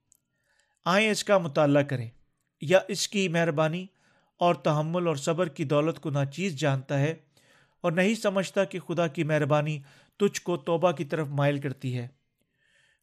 آئیں اس کا مطالعہ کریں یا اس کی مہربانی اور تحمل اور صبر کی دولت کو ناچیز چیز جانتا ہے اور نہیں سمجھتا کہ خدا کی مہربانی تجھ کو توبہ کی طرف مائل کرتی ہے